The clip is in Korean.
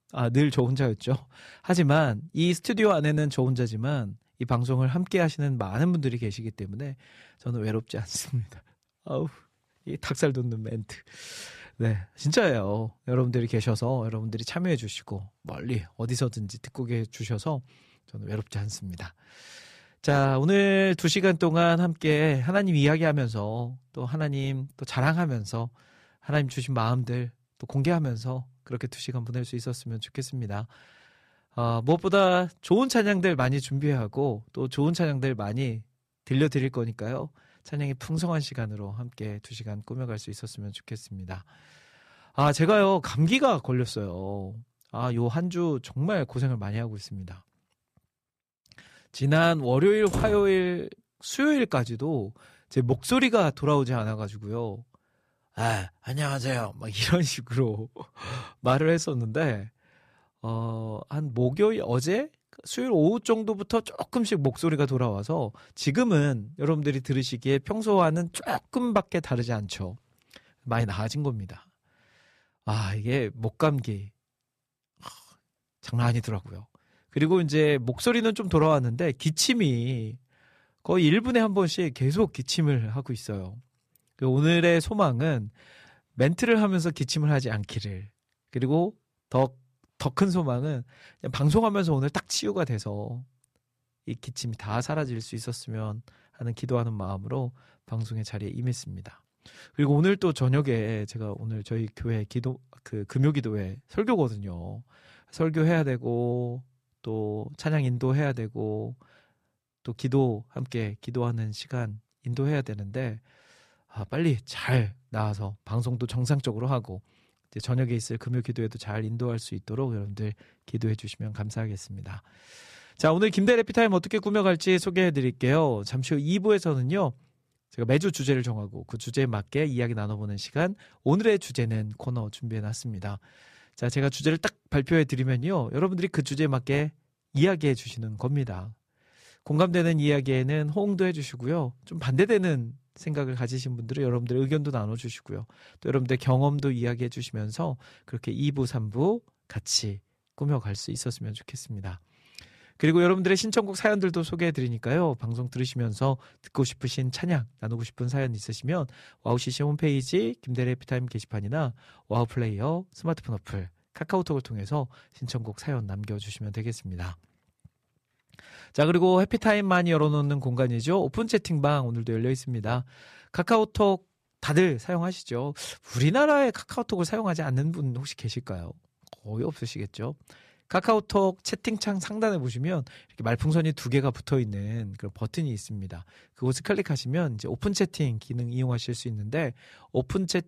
아늘저 혼자였죠. 하지만 이 스튜디오 안에는 저 혼자지만. 이 방송을 함께 하시는 많은 분들이 계시기 때문에 저는 외롭지 않습니다. 아우, 이 닭살 돋는 멘트. 네, 진짜예요. 여러분들이 계셔서 여러분들이 참여해 주시고 멀리 어디서든지 듣고 계셔서 저는 외롭지 않습니다. 자, 오늘 두 시간 동안 함께 하나님 이야기 하면서 또 하나님 또 자랑하면서 하나님 주신 마음들 또 공개하면서 그렇게 두 시간 보낼 수 있었으면 좋겠습니다. 아, 무엇보다 좋은 찬양들 많이 준비하고 또 좋은 찬양들 많이 들려드릴 거니까요. 찬양이 풍성한 시간으로 함께 두 시간 꾸며갈 수 있었으면 좋겠습니다. 아, 제가요, 감기가 걸렸어요. 아, 요한주 정말 고생을 많이 하고 있습니다. 지난 월요일, 화요일, 수요일까지도 제 목소리가 돌아오지 않아가지고요. 아, 안녕하세요. 막 이런 식으로 말을 했었는데. 어한 목요일 어제 수요일 오후 정도부터 조금씩 목소리가 돌아와서 지금은 여러분들이 들으시기에 평소와는 조금밖에 다르지 않죠 많이 나아진 겁니다 아 이게 목감기 아, 장난 아니더라고요 그리고 이제 목소리는 좀 돌아왔는데 기침이 거의 1분에 한 번씩 계속 기침을 하고 있어요 오늘의 소망은 멘트를 하면서 기침을 하지 않기를 그리고 더 더큰 소망은 그냥 방송하면서 오늘 딱 치유가 돼서 이 기침이 다 사라질 수 있었으면 하는 기도하는 마음으로 방송의 자리에 임했습니다. 그리고 오늘 또 저녁에 제가 오늘 저희 교회 기도 그 금요기도회 설교거든요. 설교해야 되고 또 찬양 인도 해야 되고 또 기도 함께 기도하는 시간 인도해야 되는데 아 빨리 잘 나와서 방송도 정상적으로 하고. 저녁에 있을 금요기도에도 잘 인도할 수 있도록 여러분들 기도해주시면 감사하겠습니다. 자 오늘 김대래 피타임 어떻게 꾸며갈지 소개해드릴게요. 잠시 후 2부에서는요 제가 매주 주제를 정하고 그 주제에 맞게 이야기 나눠보는 시간 오늘의 주제는 코너 준비해놨습니다. 자 제가 주제를 딱 발표해드리면요 여러분들이 그 주제에 맞게 이야기해주시는 겁니다. 공감되는 이야기에는 호응도 해주시고요 좀 반대되는 생각을 가지신 분들은 여러분들의 의견도 나눠주시고요. 또 여러분들의 경험도 이야기해 주시면서 그렇게 2부, 3부 같이 꾸며갈 수 있었으면 좋겠습니다. 그리고 여러분들의 신청곡 사연들도 소개해 드리니까요. 방송 들으시면서 듣고 싶으신 찬양, 나누고 싶은 사연 있으시면 와우씨 홈페이지, 김대래 피타임 게시판이나 와우플레이어, 스마트폰 어플, 카카오톡을 통해서 신청곡 사연 남겨주시면 되겠습니다. 자, 그리고 해피타임 만이 열어놓는 공간이죠. 오픈 채팅방 오늘도 열려 있습니다. 카카오톡 다들 사용하시죠? 우리나라에 카카오톡을 사용하지 않는 분 혹시 계실까요? 거의 없으시겠죠? 카카오톡 채팅창 상단에 보시면 이렇게 말풍선이 두 개가 붙어 있는 그런 버튼이 있습니다. 그곳을 클릭하시면 이제 오픈 채팅 기능 이용하실 수 있는데 오픈